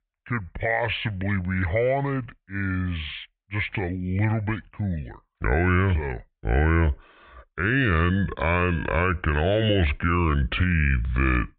could possibly be haunted is just a little bit cooler oh yeah so. oh yeah and i i can almost guarantee that